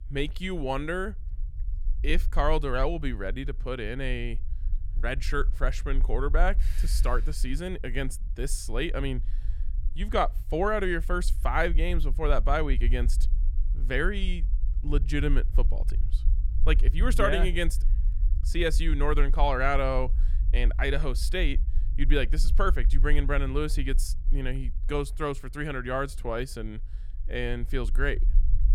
make you wonder if carl durrell will be ready to put in a redshirt freshman quarterback to start the season against this slate. i mean, you've got four out of your first five games before that bye week against very legitimate football teams. like, if you were starting yeah. against csu, northern colorado, and idaho state, you'd be like, this is perfect. you bring in brendan lewis, he gets, you know, he goes throws for 300 yards twice, and. And feels great.